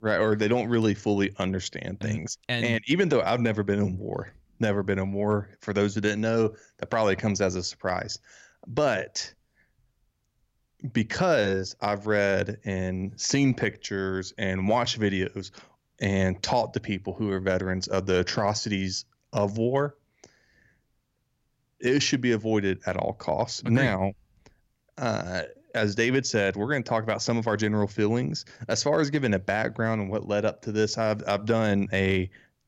right? Or they don't really fully understand things. Mm-hmm. And, and even though I've never been in war, never been in war. For those who didn't know, that probably comes as a surprise, but because I've read and seen pictures and watched videos and taught the people who are veterans of the atrocities of war, it should be avoided at all costs. Okay. Now, uh. As David said, we're going to talk about some of our general feelings. As far as giving a background and what led up to this, I've I've done a